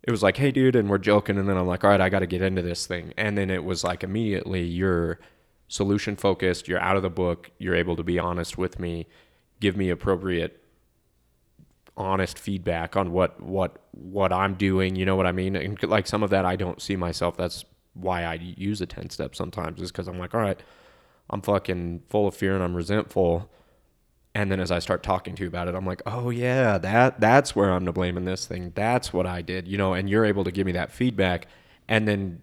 it was like hey dude and we're joking and then i'm like all right i gotta get into this thing and then it was like immediately you're solution focused you're out of the book you're able to be honest with me give me appropriate honest feedback on what, what, what i'm doing you know what i mean and like some of that i don't see myself that's why i use a 10 step sometimes is because i'm like all right i'm fucking full of fear and i'm resentful and then, as I start talking to you about it, I'm like, "Oh yeah, that—that's where I'm to blame in this thing. That's what I did, you know." And you're able to give me that feedback, and then